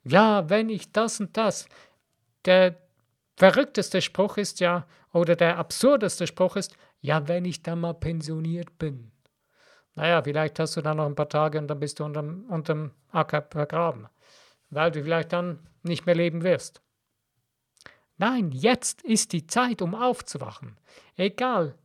Ja, wenn ich das und das. Der verrückteste Spruch ist ja, oder der absurdeste Spruch ist, ja, wenn ich dann mal pensioniert bin. Naja, vielleicht hast du dann noch ein paar Tage und dann bist du unter dem Acker vergraben. Weil du vielleicht dann nicht mehr leben wirst. Nein, jetzt ist die Zeit, um aufzuwachen. Egal,